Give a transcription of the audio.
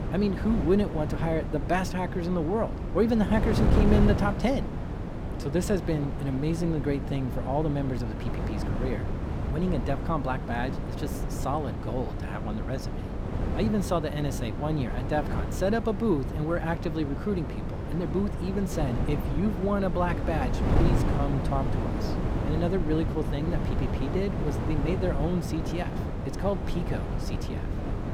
i mean who wouldn't want to hire the best hackers in the world or even the hackers who came in the top 10 so this has been an amazingly great thing for all the members of the ppp's career winning a def con black badge is just solid gold to have on the resume i even saw the nsa one year at def con set up a booth and were actively recruiting people and their booth even said if you've won a black badge please come talk to us and another really cool thing that PPP did was they made their own CTF. It's called Pico CTF.